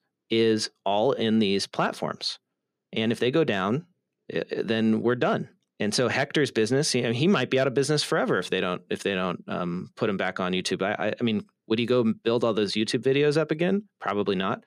is all in these platforms? And if they go down, then we're done. And so Hector's business—he might be out of business forever if they don't if they don't um, put him back on YouTube. I, I mean, would he go build all those YouTube videos up again? Probably not.